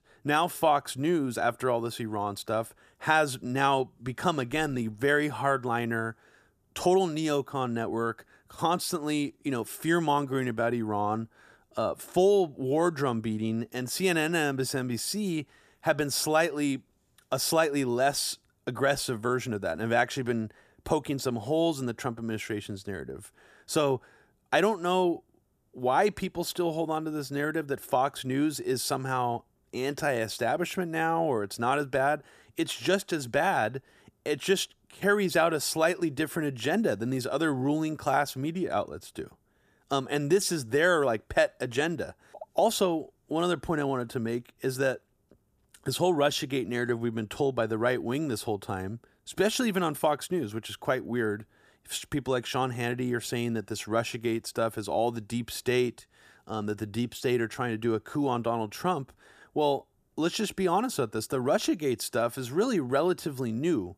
Now Fox News, after all this Iran stuff, has now become again the very hardliner, total neocon network, constantly you know fear mongering about Iran, uh, full war drum beating. And CNN and MSNBC have been slightly a slightly less aggressive version of that, and have actually been poking some holes in the Trump administration's narrative. So I don't know. Why people still hold on to this narrative that Fox News is somehow anti establishment now or it's not as bad, it's just as bad, it just carries out a slightly different agenda than these other ruling class media outlets do. Um, and this is their like pet agenda. Also, one other point I wanted to make is that this whole Russiagate narrative we've been told by the right wing this whole time, especially even on Fox News, which is quite weird. People like Sean Hannity are saying that this Russiagate stuff is all the deep state, um, that the deep state are trying to do a coup on Donald Trump. Well, let's just be honest about this. The Russiagate stuff is really relatively new.